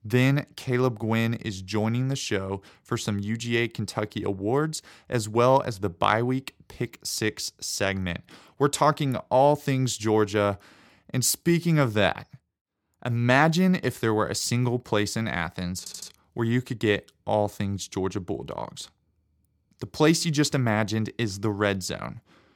Then, Caleb Gwynn is joining the show for some UGA Kentucky Awards, as well as the Bi-Week Pick 6 segment. We're talking all things Georgia, and speaking of that, imagine if there were a single place in Athens where you could get all things Georgia Bulldogs. The place you just imagined is the Red Zone.